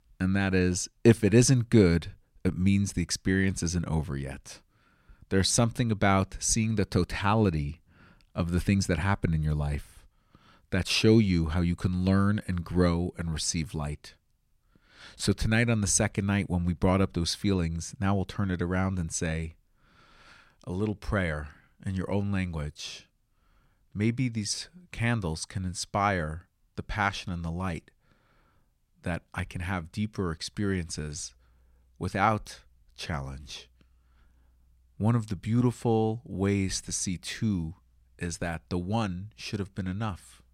and that is if it isn't good, it means the experience isn't over yet. There's something about seeing the totality of the things that happen in your life that show you how you can learn and grow and receive light. So, tonight, on the second night, when we brought up those feelings, now we'll turn it around and say a little prayer in your own language. Maybe these candles can inspire the passion and the light that I can have deeper experiences without challenge. One of the beautiful ways to see two is that the one should have been enough.